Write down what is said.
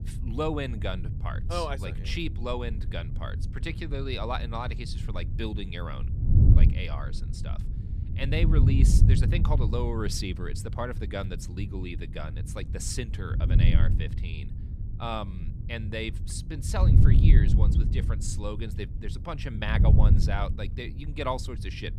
low end gun parts. Oh, I Like see, cheap low end gun parts, particularly a lot in a lot of cases for like building your own like ARs and stuff. And they release there's a thing called a lower receiver. It's the part of the gun that's legally the gun. It's like the center of an AR-15. Um and they've been selling for years. Ones with different slogans. They've, there's a bunch of MAGA ones out. Like they, you can get all sorts of shit